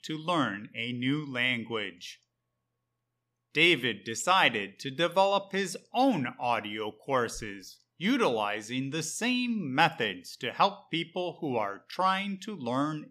to learn a new language. David decided to develop his own audio courses. Utilizing the same methods to help people who are trying to learn